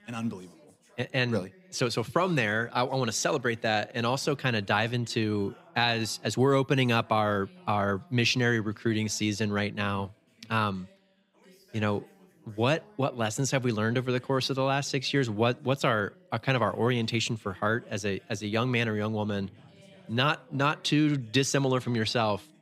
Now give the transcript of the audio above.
and unbelievable. And really? so, so from there, I, I want to celebrate that, and also kind of dive into as as we're opening up our our missionary recruiting season right now. Um, you know what what lessons have we learned over the course of the last six years? What what's our, our kind of our orientation for heart as a as a young man or young woman, not not too dissimilar from yourself,